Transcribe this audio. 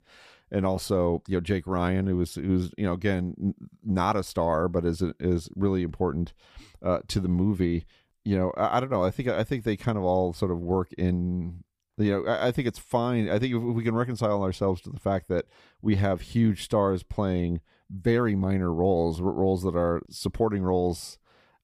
and also you know Jake Ryan who was, who's was, you know again n- not a star but is a, is really important uh, to the movie you know I, I don't know i think i think they kind of all sort of work in you know i, I think it's fine i think if we can reconcile ourselves to the fact that we have huge stars playing very minor roles roles that are supporting roles